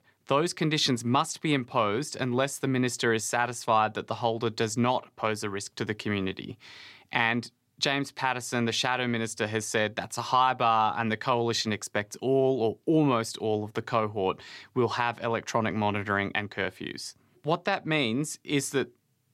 those conditions must be imposed unless the minister is satisfied that the holder does not pose a risk to the community, and. James Patterson, the shadow minister, has said that's a high bar, and the coalition expects all or almost all of the cohort will have electronic monitoring and curfews. What that means is that